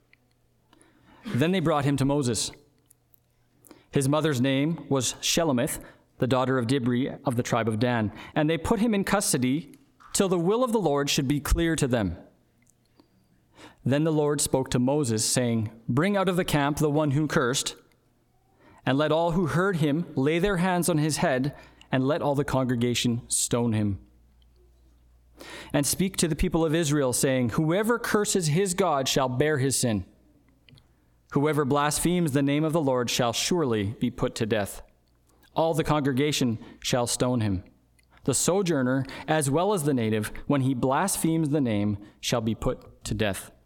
Then they brought him to Moses. His mother's name was Shelemeth, the daughter of Dibri of the tribe of Dan, and they put him in custody till the will of the Lord should be clear to them. Then the Lord spoke to Moses, saying, Bring out of the camp the one who cursed, and let all who heard him lay their hands on his head, and let all the congregation stone him. And speak to the people of Israel, saying, Whoever curses his God shall bear his sin. Whoever blasphemes the name of the Lord shall surely be put to death. All the congregation shall stone him. The sojourner, as well as the native, when he blasphemes the name, shall be put to death.